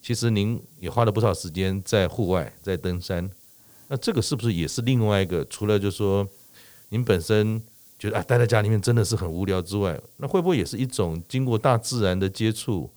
其实您也花了不少时间在户外，在登山，那这个是不是也是另外一个除了就是说？您本身觉得啊、呃，待在家里面真的是很无聊之外，那会不会也是一种经过大自然的接